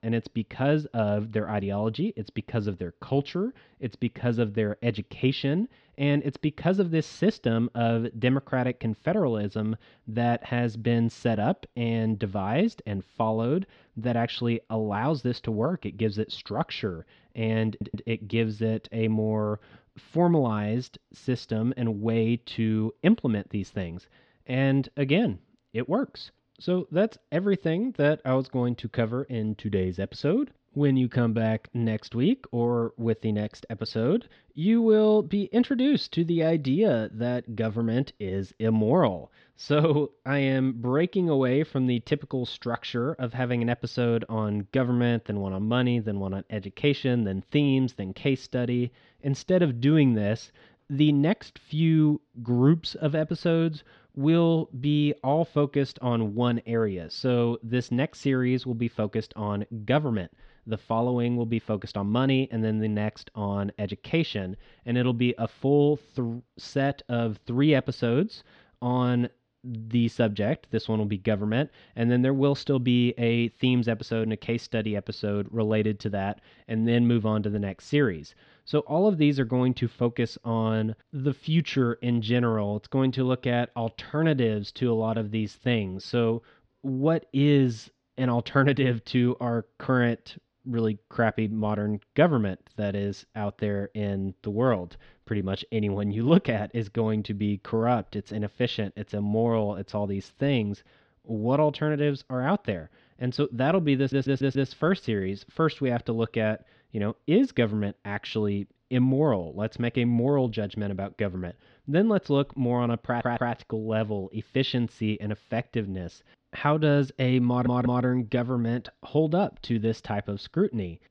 And it's because of their ideology, it's because of their culture, it's because of their education, and it's because of this system of democratic confederalism that has been set up and devised and followed that actually allows this to work. It gives it structure and it gives it a more formalized system and way to implement these things. And again, it works. So, that's everything that I was going to cover in today's episode. When you come back next week or with the next episode, you will be introduced to the idea that government is immoral. So, I am breaking away from the typical structure of having an episode on government, then one on money, then one on education, then themes, then case study. Instead of doing this, the next few groups of episodes will be all focused on one area. So, this next series will be focused on government. The following will be focused on money, and then the next on education. And it'll be a full th- set of three episodes on. The subject. This one will be government. And then there will still be a themes episode and a case study episode related to that, and then move on to the next series. So, all of these are going to focus on the future in general. It's going to look at alternatives to a lot of these things. So, what is an alternative to our current, really crappy modern government that is out there in the world? pretty much anyone you look at is going to be corrupt, it's inefficient, it's immoral, it's all these things. What alternatives are out there? And so that'll be this first series. First we have to look at, you know, is government actually immoral? Let's make a moral judgment about government. Then let's look more on a practical level, efficiency and effectiveness. How does a modern government hold up to this type of scrutiny?